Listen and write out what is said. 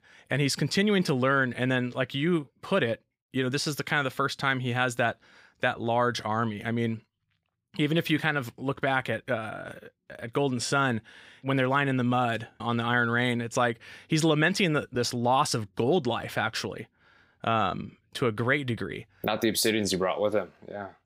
and he's continuing to learn and then like you put it you know this is the kind of the first time he has that that large army i mean even if you kind of look back at, uh, at golden sun when they're lying in the mud on the iron rain it's like he's lamenting the, this loss of gold life actually um, to a great degree. Not the obsidians he brought with him,